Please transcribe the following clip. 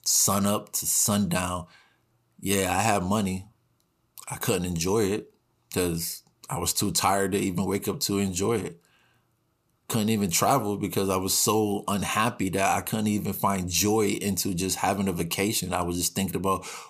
sunup to sundown. Yeah, I had money. I couldn't enjoy it because I was too tired to even wake up to enjoy it couldn't even travel because i was so unhappy that i couldn't even find joy into just having a vacation i was just thinking about